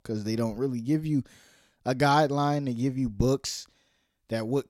cuz they don't really give you a guideline to give you books that what